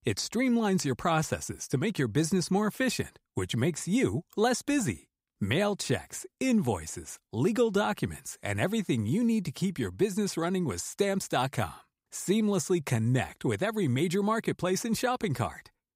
It streamlines your processes to make your business more efficient, which makes you less busy. Mail checks, invoices, legal documents, and everything you need to keep your business running with Stamps.com seamlessly connect with every major marketplace and shopping cart.